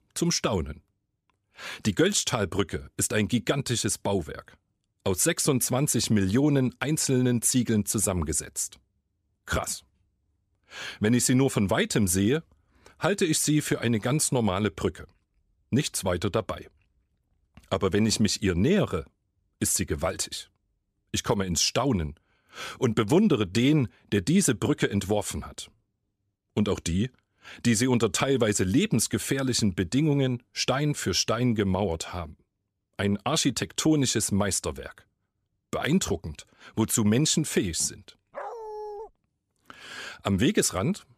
zum Staunen. Die Gölchtalbrücke ist ein gigantisches Bauwerk, aus 26 Millionen einzelnen Ziegeln zusammengesetzt. Krass. Wenn ich sie nur von weitem sehe, halte ich sie für eine ganz normale Brücke. Nichts weiter dabei. Aber wenn ich mich ihr nähere, ist sie gewaltig. Ich komme ins Staunen und bewundere den, der diese Brücke entworfen hat. Und auch die, die sie unter teilweise lebensgefährlichen Bedingungen Stein für Stein gemauert haben. Ein architektonisches Meisterwerk. Beeindruckend, wozu Menschen fähig sind. Am Wegesrand